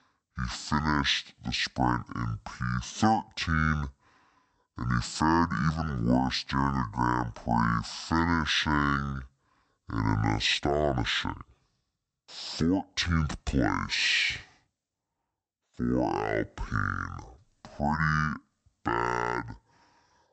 He finished the sprint in P13, and he fared even worse during the Grand Prix, finishing in an astonishing 14th place for Alpine. Pretty bad.